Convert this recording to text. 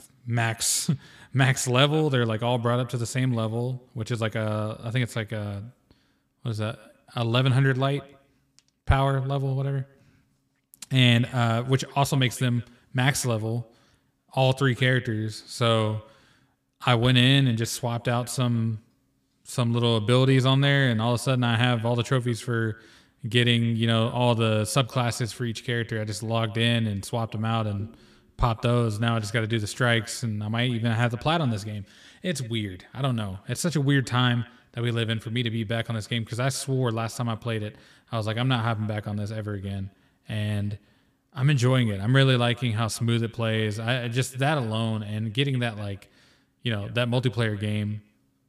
max max level they're like all brought up to the same level which is like a i think it's like a what is that 1100 light power level whatever and uh which also makes them max level all three characters so i went in and just swapped out some some little abilities on there, and all of a sudden, I have all the trophies for getting, you know, all the subclasses for each character. I just logged in and swapped them out and popped those. Now I just got to do the strikes, and I might even have the plat on this game. It's weird. I don't know. It's such a weird time that we live in for me to be back on this game because I swore last time I played it, I was like, I'm not hopping back on this ever again. And I'm enjoying it. I'm really liking how smooth it plays. I just that alone and getting that, like, you know, that multiplayer game